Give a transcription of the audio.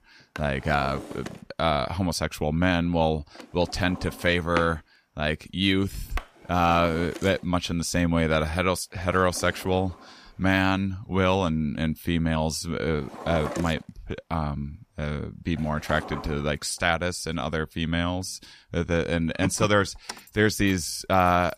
like uh uh homosexual men will will tend to favor like youth uh, much in the same way that a heterosexual man will, and and females uh, uh, might um uh, be more attracted to like status and other females, uh, the, and and okay. so there's there's these